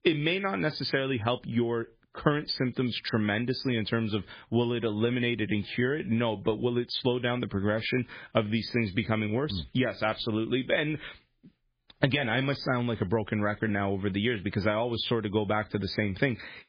it may not necessarily help your current symptoms tremendously in terms of will it eliminate it and cure it no but will it slow down the progression of these things becoming worse mm. yes absolutely ben and- Again, I must sound like a broken record now over the years because I always sort of go back to the same thing.